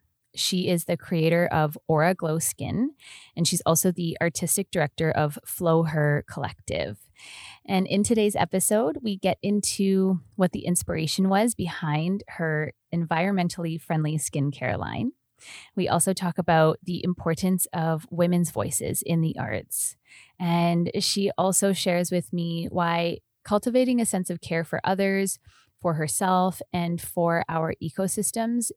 She is the creator of Aura Glow Skin, and she's also the artistic director of Flow Her Collective. And in today's episode, we get into what the inspiration was behind her environmentally friendly skincare line. We also talk about the importance of women's voices in the arts. And she also shares with me why cultivating a sense of care for others, for herself, and for our ecosystems